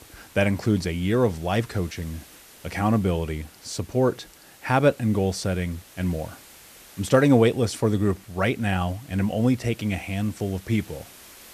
that includes a year of live coaching, accountability, support, habit and goal setting and more. I'm starting a waitlist for the group right now and I'm only taking a handful of people.